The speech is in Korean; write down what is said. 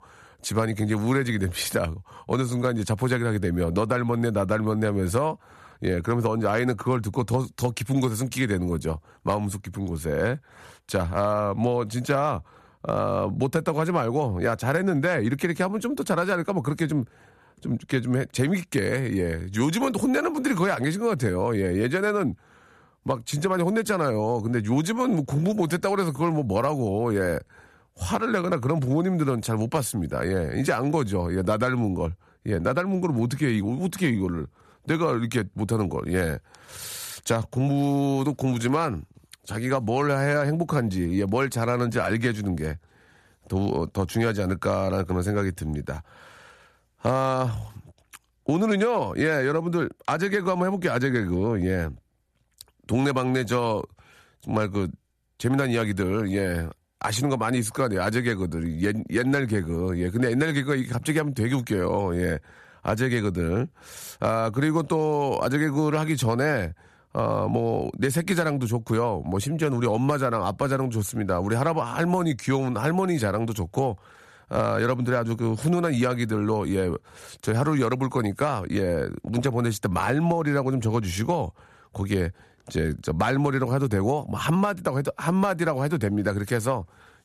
집안이 굉장히 우울해지게 됩니다. 어느 순간 이제 자포작기하게되면너 닮았네, 나 닮았네 하면서, 예, 그러면서 언제 아이는 그걸 듣고 더더 더 깊은 곳에 숨기게 되는 거죠 마음 속 깊은 곳에. 자, 아뭐 진짜 아 못했다고 하지 말고 야 잘했는데 이렇게 이렇게 하면 좀더 잘하지 않을까? 뭐 그렇게 좀좀 좀, 이렇게 좀 재미있게. 예, 요즘은 혼내는 분들이 거의 안 계신 것 같아요. 예, 예전에는 막 진짜 많이 혼냈잖아요. 근데 요즘은 뭐 공부 못했다고 그래서 그걸 뭐 뭐라고 뭐예 화를 내거나 그런 부모님들은 잘못 봤습니다. 예, 이제 안 거죠. 예, 나닮은 걸 예, 나닮은 걸뭐 어떻게 이거 어떻게 이거를. 내가 이렇게 못하는 걸, 예. 자, 공부도 공부지만, 자기가 뭘 해야 행복한지, 예. 뭘 잘하는지 알게 해주는 게, 더, 더 중요하지 않을까라는 그런 생각이 듭니다. 아, 오늘은요, 예, 여러분들, 아재 개그 한번 해볼게요, 아재 개그. 예. 동네방네, 저, 정말 그, 재미난 이야기들, 예. 아시는 거 많이 있을 거 아니에요, 아재 개그들. 예, 옛날 개그. 예. 근데 옛날 개그가 갑자기 하면 되게 웃겨요, 예. 아재 개그들. 아, 그리고 또, 아재 개그를 하기 전에, 어, 아 뭐, 내 새끼 자랑도 좋고요. 뭐, 심지어는 우리 엄마 자랑, 아빠 자랑도 좋습니다. 우리 할아버지, 할머니 귀여운 할머니 자랑도 좋고, 아 여러분들의 아주 그 훈훈한 이야기들로, 예, 저희 하루를 열어볼 거니까, 예, 문자 보내실 때 말머리라고 좀 적어주시고, 거기에, 이제, 저 말머리라고 해도 되고, 뭐, 한마디라고 해도, 한마디라고 해도 됩니다. 그렇게 해서,